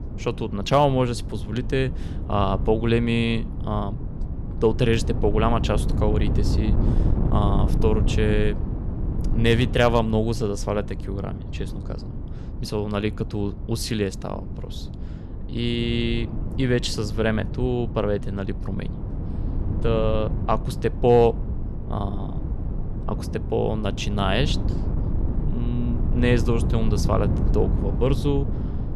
Защото отначало може да си позволите а, по-големи а, да отрежете по-голяма част от калориите си, а, второ, че, не ви трябва много, за да сваляте килограми, честно казано. Мисъл, нали, като усилие става въпрос. И, и вече с времето правете нали, промени ако сте по а, ако сте по начинаещ не е задължително да сваляте толкова бързо